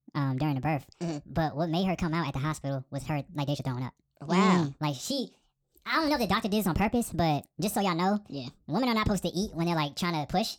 um, during the birth. but what made her come out at the hospital was her, like, Daisha throwing up. Wow. Yeah. Like she, I don't know if the doctor did this on purpose, but just so y'all know, yeah, women are not supposed to eat when they're like trying to push,